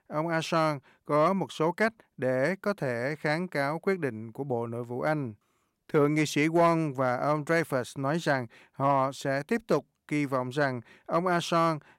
ông Assange có một số cách để có thể kháng cáo quyết định của Bộ Nội vụ Anh. Thượng nghị sĩ Wong và ông Dreyfus nói rằng họ sẽ tiếp tục kỳ vọng rằng ông Ashon